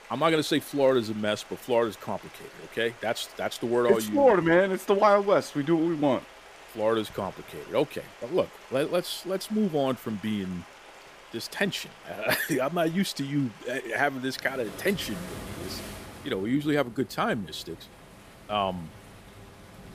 I'm not gonna say Florida's a mess but Florida's complicated okay that's that's the word all it's you Florida know. man it's the wild West we do what we want Florida's complicated okay well look let, let's let's move on from being this tension uh, I, I'm not used to you having this kind of tension with me this you know we usually have a good time mystics um